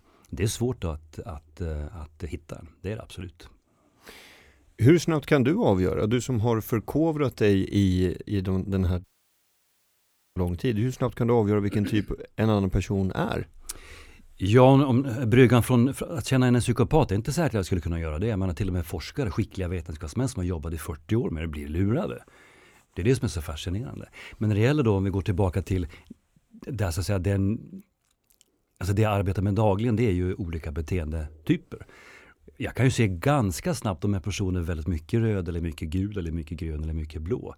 det är svårt att, att, att, att hitta den, det är det absolut. Hur snabbt kan du avgöra, du som har förkovrat dig i, i den här lång tid. Hur snabbt kan du avgöra vilken typ en annan person är? Ja, om, bryggan från att känna en psykopat, är inte säkert att jag skulle kunna göra det. Man har till och med forskare, skickliga vetenskapsmän som har jobbat i 40 år med det och blir lurade. Det är det som är så fascinerande. Men när det gäller då, om vi går tillbaka till där, så att säga, den, alltså det jag arbetar med dagligen, det är ju olika beteendetyper. Jag kan ju se ganska snabbt om en person är väldigt mycket röd eller mycket gul eller mycket grön eller mycket blå.